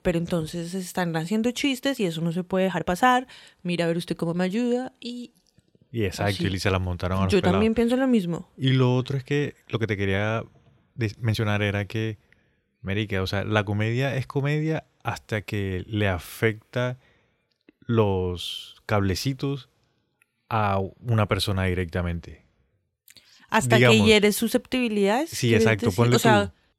pero entonces están haciendo chistes y eso no se puede dejar pasar. Mira, a ver usted cómo me ayuda. Y. Y exacto, y las montaron a los Yo pelados. también pienso lo mismo. Y lo otro es que lo que te quería des- mencionar era que, Merica, o sea, la comedia es comedia hasta que le afecta los cablecitos a una persona directamente. Hasta Digamos, que hieres susceptibilidades. Sí, exacto. Te... Ponle o sea...